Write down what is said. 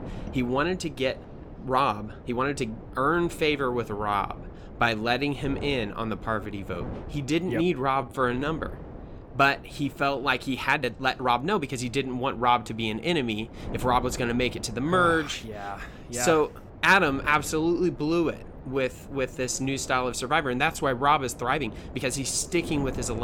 he wanted to get Rob, he wanted to earn favor with Rob by letting him in on the Parvity vote. He didn't yep. need Rob for a number but he felt like he had to let rob know because he didn't want rob to be an enemy if rob was going to make it to the merge uh, yeah, yeah so adam absolutely blew it with with this new style of survivor and that's why rob is thriving because he's sticking with his